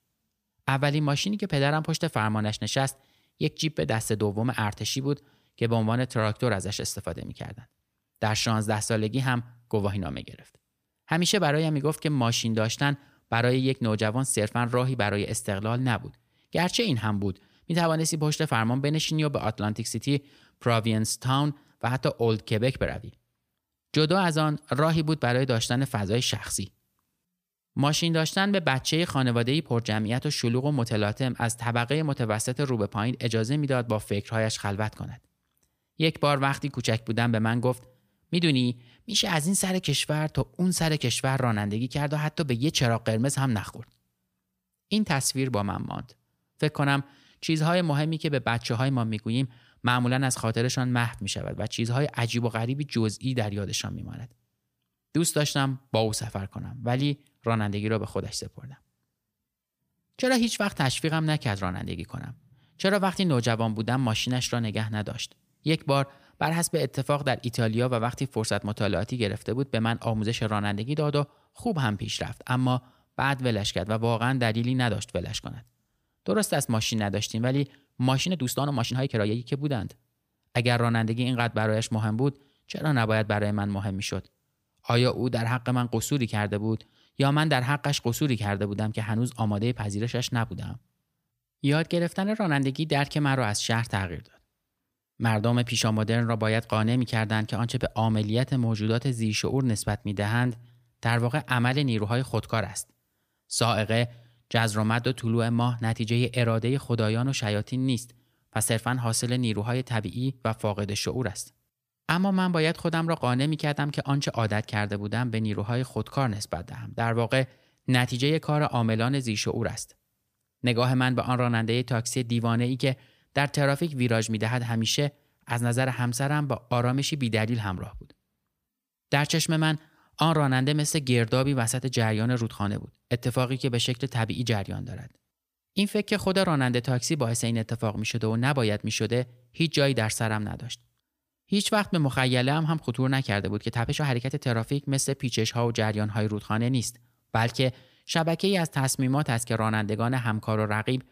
اولین ماشینی که پدرم پشت فرمانش نشست، یک جیپ دست دوم ارتشی بود که به عنوان تراکتور ازش استفاده میکردند. در 16 سالگی هم گواهی نامه گرفت. همیشه برایم هم میگفت که ماشین داشتن برای یک نوجوان صرفا راهی برای استقلال نبود. گرچه این هم بود می توانستی پشت فرمان بنشینی و به آتلانتیک سیتی، پراوینس تاون و حتی اولد کبک بروی. جدا از آن راهی بود برای داشتن فضای شخصی. ماشین داشتن به بچه خانواده پرجمعیت و شلوغ و متلاطم از طبقه متوسط رو به پایین اجازه میداد با فکرهایش خلوت کند. یک بار وقتی کوچک بودم به من گفت میدونی میشه از این سر کشور تا اون سر کشور رانندگی کرد و حتی به یه چراغ قرمز هم نخورد. این تصویر با من ماند. فکر کنم چیزهای مهمی که به بچه های ما میگوییم معمولا از خاطرشان محو میشود و چیزهای عجیب و غریبی جزئی در یادشان میماند. دوست داشتم با او سفر کنم ولی رانندگی را به خودش سپردم. چرا هیچ وقت تشویقم نکرد رانندگی کنم؟ چرا وقتی نوجوان بودم ماشینش را نگه نداشت؟ یک بار بر حسب اتفاق در ایتالیا و وقتی فرصت مطالعاتی گرفته بود به من آموزش رانندگی داد و خوب هم پیش رفت اما بعد ولش کرد و واقعا دلیلی نداشت ولش کند. درست از ماشین نداشتیم ولی ماشین دوستان و ماشین های کرایه‌ای که بودند اگر رانندگی اینقدر برایش مهم بود چرا نباید برای من مهم می شد؟ آیا او در حق من قصوری کرده بود یا من در حقش قصوری کرده بودم که هنوز آماده پذیرشش نبودم یاد گرفتن رانندگی درک را از شهر تغییر داد مردم پیشامدرن را باید قانع میکردند که آنچه به عملیات موجودات زیرشعور نسبت میدهند در واقع عمل نیروهای خودکار است سائقه جزر و و طلوع ماه نتیجه اراده خدایان و شیاطین نیست و صرفا حاصل نیروهای طبیعی و فاقد شعور است اما من باید خودم را قانع کردم که آنچه عادت کرده بودم به نیروهای خودکار نسبت دهم در واقع نتیجه کار عاملان شعور است نگاه من به آن راننده تاکسی دیوانه ای که در ترافیک ویراج میدهد همیشه از نظر همسرم با آرامشی بیدلیل همراه بود در چشم من آن راننده مثل گردابی وسط جریان رودخانه بود اتفاقی که به شکل طبیعی جریان دارد این فکر که خود راننده تاکسی باعث این اتفاق می شده و نباید می شده هیچ جایی در سرم نداشت هیچ وقت به مخیله هم, هم خطور نکرده بود که تپش و حرکت ترافیک مثل پیچش ها و جریان های رودخانه نیست بلکه شبکه ای از تصمیمات است که رانندگان همکار و رقیب